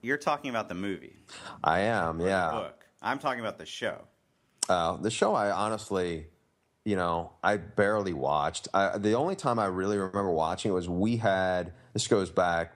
You're talking about the movie. I am, or yeah. The book. I'm talking about the show. Uh, the show, I honestly, you know, I barely watched. I, the only time I really remember watching it was we had, this goes back